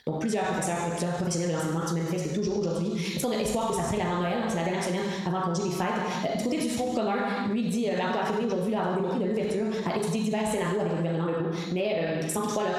Donc, plusieurs professeurs, pro- plusieurs professionnels de l'enseignement qui manifestent toujours aujourd'hui. Est-ce qu'on a espoir que ça se règle avant Noël? Hein? C'est la dernière semaine avant le congé des fêtes. Euh, du côté du Front commun, lui, il dit, euh, bien, en fait, il a affirmé aujourd'hui là, avoir démontré de l'ouverture. À étudier divers scénarios avec le gouvernement Legault, mais euh, sans toutefois là,